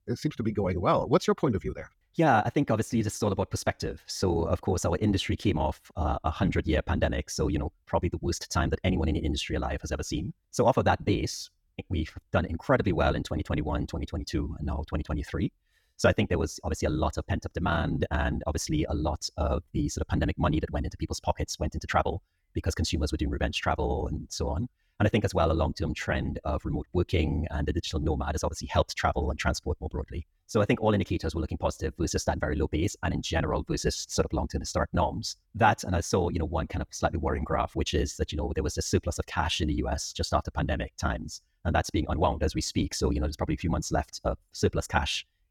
it seems to be going well. What's your point of view there? Yeah, I think obviously this is all about perspective. So, of course, our industry came off uh, a 100 year pandemic. So, you know, probably the worst time that anyone in the industry alive has ever seen. So, off of that base, we've done incredibly well in 2021, 2022, and now 2023. So, I think there was obviously a lot of pent up demand, and obviously a lot of the sort of pandemic money that went into people's pockets went into travel because consumers were doing revenge travel and so on. And I think as well, a long term trend of remote working and the digital nomad has obviously helped travel and transport more broadly. So, I think all indicators were looking positive versus that very low base, and in general, versus sort of long term historic norms. That and I saw, you know, one kind of slightly worrying graph, which is that, you know, there was a surplus of cash in the U.S. just after pandemic times, and that's being unwound as we speak. So, you know, there's probably a few months left of surplus cash